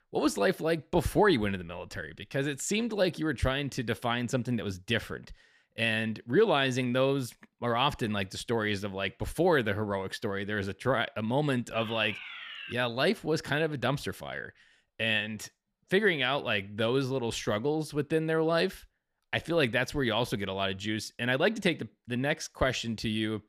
what was life like before you went to the military because it seemed like you were trying to define something that was different and realizing those are often like the stories of like before the heroic story there's a tri- a moment of like yeah life was kind of a dumpster fire and figuring out like those little struggles within their life i feel like that's where you also get a lot of juice and i'd like to take the, the next question to you